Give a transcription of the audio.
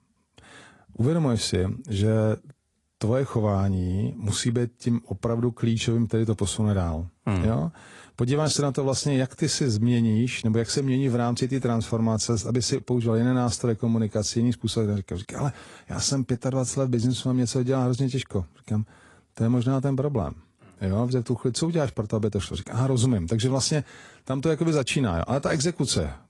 uvědomuj si, že tvoje chování musí být tím opravdu klíčovým, který to posune dál. Hmm. Jo? Podíváš se na to vlastně, jak ty si změníš, nebo jak se mění v rámci té transformace, aby si použil jiné nástroje komunikace, jiný způsob, který říká, ale já jsem 25 let v biznisu a mě to dělá hrozně těžko. Říkám, to je možná ten problém. Jo, v tu chvíli, co uděláš pro to, aby to šlo. Říká, aha, rozumím. Takže vlastně tam to jakoby začíná. Jo. Ale ta exekuce,